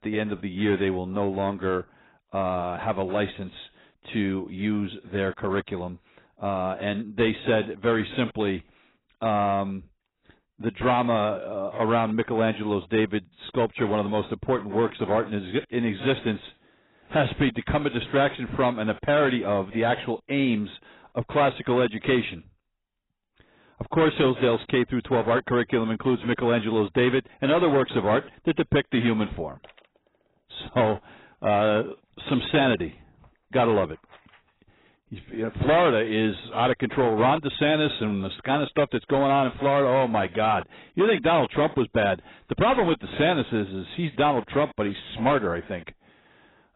the end of the year, they will no longer uh, have a license to use their curriculum. Uh, and they said very simply. Um, the drama uh, around Michelangelo's David sculpture, one of the most important works of art in, ex- in existence has to become a distraction from and a parody of the actual aims of classical education. Of course, Hillsdale's K through12 art curriculum includes Michelangelo's David and other works of art that depict the human form. So uh, some sanity. gotta love it. Florida is out of control. Ron DeSantis and the kind of stuff that's going on in Florida. Oh my God! You think Donald Trump was bad? The problem with DeSantis is, is he's Donald Trump, but he's smarter. I think.